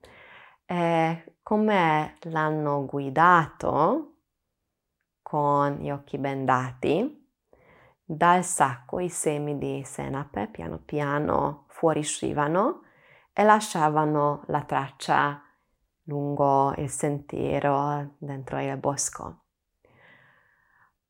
come l'hanno guidato con gli occhi bendati dal sacco i semi di senape piano piano fuoriuscivano e lasciavano la traccia lungo il sentiero dentro il bosco